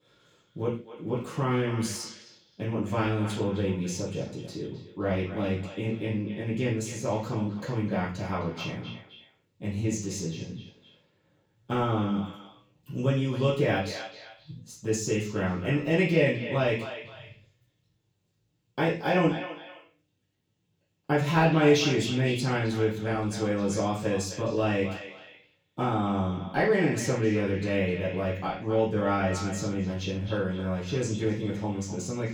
what what crimes and what violence will they be subjected to right like in, in and again this is all come coming back to howard chan and his decision um when you look at this safe ground and and again like i i don't i've had my issues many times with valenzuela's office but like um, I ran into somebody the other day that like I rolled their eyes when somebody mentioned her, and they're like, "She doesn't do anything with homelessness." I'm like,